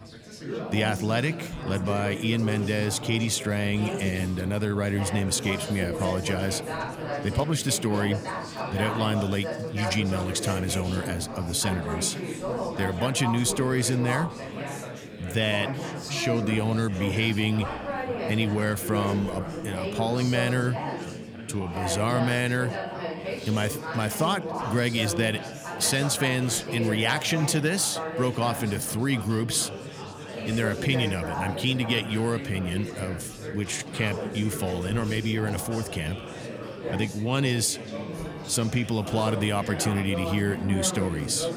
the Athletic led by Ian Mendez, Katie Strang, and another writer whose name escapes me. I apologize. They published a story that outlined the late Eugene Melnick's time as owner as of the Senators. There are a bunch of news stories in there that showed the owner behaving anywhere from a, an appalling manner to a bizarre manner. And my my thought, Greg, is that Sens fans, in reaction to this, broke off into three groups in their opinion of it. And I'm keen to get your opinion of which camp you fall in, or maybe you're in a fourth camp. I think one is some people applauded the opportunity to hear new stories.